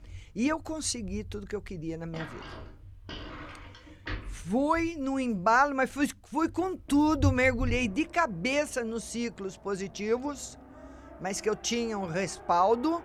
E eu consegui tudo que eu queria na minha vida. Fui no embalo, mas fui, fui com tudo, mergulhei de cabeça nos ciclos positivos, mas que eu tinha um respaldo,